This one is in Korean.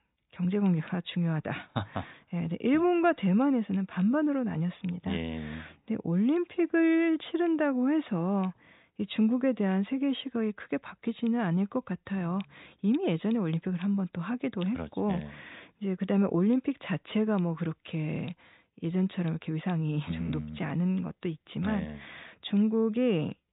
경제 공계가 중요하다. 일본과 대만에서는 반반으로 나뉘었습니다. 그 예. 근데 올림픽을 치른다고 해서 이 중국에 대한 세계 시각이 크게 바뀌지는 않을 것 같아요. 이미 예전에 올림픽을 한번또 하기도 그렇지. 했고 예. 이제 그다음에 올림픽 자체가 뭐 그렇게 예전처럼 이렇게 위상이 좀 음. 높지 않은 것도 있지만 네. 중국이